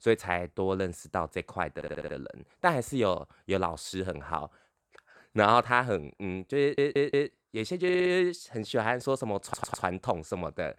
所以才多认识到这块的人。但还是有有老师很好，然后他很嗯，就是。有些就是很喜欢说什么传统什么的，